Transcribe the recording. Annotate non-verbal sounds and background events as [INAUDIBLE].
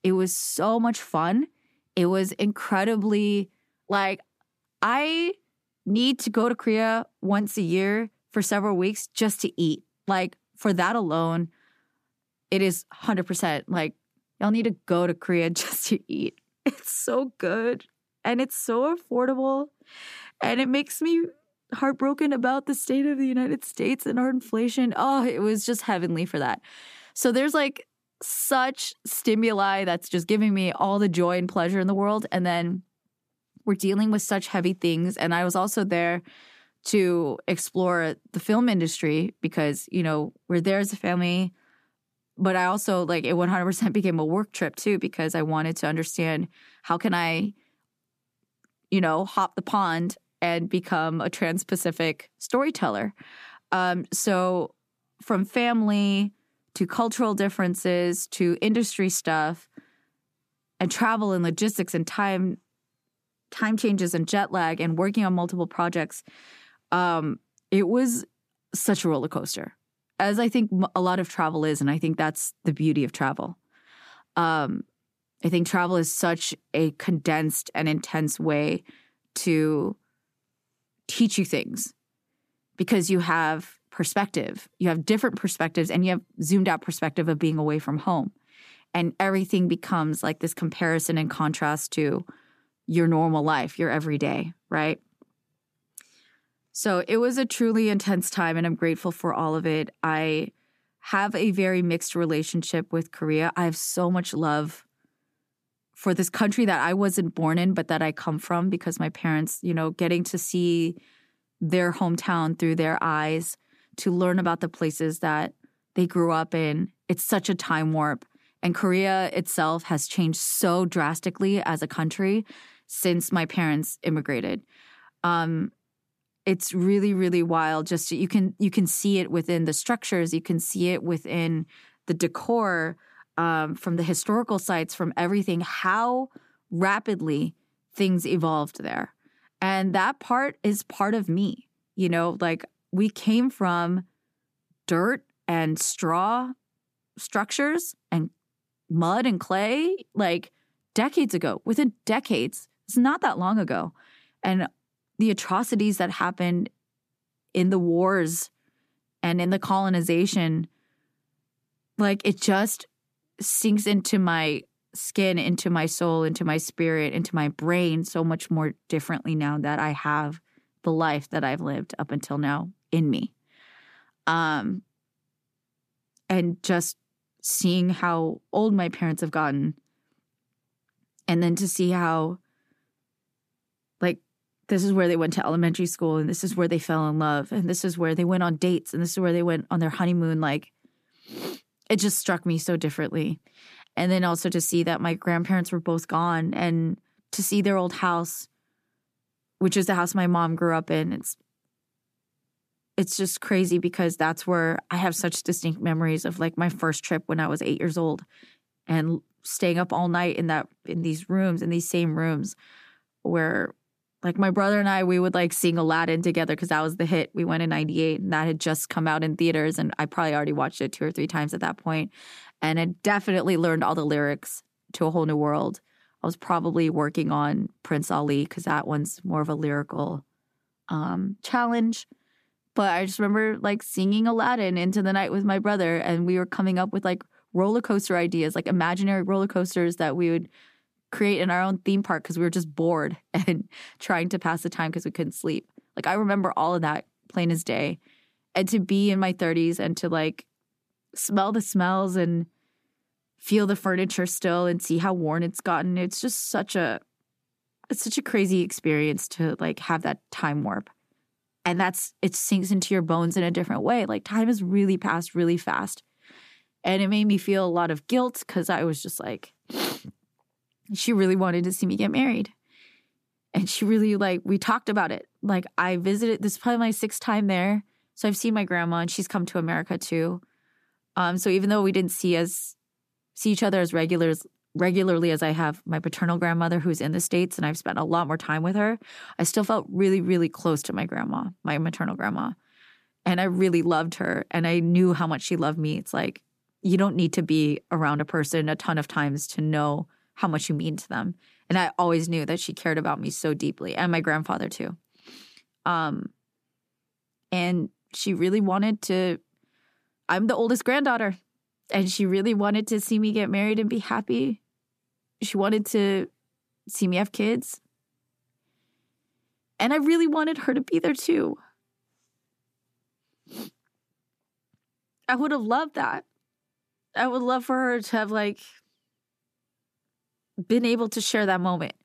it was so much fun. It was incredibly, like, I need to go to Korea once a year for several weeks just to eat. Like, for that alone, it is 100% like y'all need to go to Korea just to eat. It's so good and it's so affordable. And it makes me heartbroken about the state of the United States and our inflation. Oh, it was just heavenly for that. So there's like such stimuli that's just giving me all the joy and pleasure in the world. And then we're dealing with such heavy things. And I was also there to explore the film industry because, you know, we're there as a family but i also like it 100% became a work trip too because i wanted to understand how can i you know hop the pond and become a trans-pacific storyteller um, so from family to cultural differences to industry stuff and travel and logistics and time time changes and jet lag and working on multiple projects um, it was such a roller coaster as i think a lot of travel is and i think that's the beauty of travel um, i think travel is such a condensed and intense way to teach you things because you have perspective you have different perspectives and you have zoomed out perspective of being away from home and everything becomes like this comparison and contrast to your normal life your everyday right so it was a truly intense time and I'm grateful for all of it. I have a very mixed relationship with Korea. I have so much love for this country that I wasn't born in but that I come from because my parents, you know, getting to see their hometown through their eyes, to learn about the places that they grew up in, it's such a time warp. And Korea itself has changed so drastically as a country since my parents immigrated. Um it's really really wild just you can you can see it within the structures you can see it within the decor um, from the historical sites from everything how rapidly things evolved there and that part is part of me you know like we came from dirt and straw structures and mud and clay like decades ago within decades it's not that long ago and the atrocities that happened in the wars and in the colonization like it just sinks into my skin into my soul into my spirit into my brain so much more differently now that i have the life that i've lived up until now in me um and just seeing how old my parents have gotten and then to see how this is where they went to elementary school and this is where they fell in love and this is where they went on dates and this is where they went on their honeymoon like it just struck me so differently and then also to see that my grandparents were both gone and to see their old house which is the house my mom grew up in it's it's just crazy because that's where i have such distinct memories of like my first trip when i was 8 years old and staying up all night in that in these rooms in these same rooms where like my brother and I, we would like sing Aladdin together because that was the hit we went in ninety eight and that had just come out in theaters, and I probably already watched it two or three times at that point, and I definitely learned all the lyrics to a whole new world. I was probably working on Prince Ali because that one's more of a lyrical um, challenge, but I just remember like singing Aladdin into the night with my brother and we were coming up with like roller coaster ideas, like imaginary roller coasters that we would create in our own theme park because we were just bored and trying to pass the time because we couldn't sleep like i remember all of that plain as day and to be in my 30s and to like smell the smells and feel the furniture still and see how worn it's gotten it's just such a it's such a crazy experience to like have that time warp and that's it sinks into your bones in a different way like time has really passed really fast and it made me feel a lot of guilt because i was just like [LAUGHS] she really wanted to see me get married and she really like we talked about it like i visited this is probably my sixth time there so i've seen my grandma and she's come to america too um, so even though we didn't see as see each other as, regular, as regularly as i have my paternal grandmother who's in the states and i've spent a lot more time with her i still felt really really close to my grandma my maternal grandma and i really loved her and i knew how much she loved me it's like you don't need to be around a person a ton of times to know how much you mean to them. And I always knew that she cared about me so deeply and my grandfather too. Um and she really wanted to I'm the oldest granddaughter and she really wanted to see me get married and be happy. She wanted to see me have kids. And I really wanted her to be there too. I would have loved that. I would love for her to have like been able to share that moment,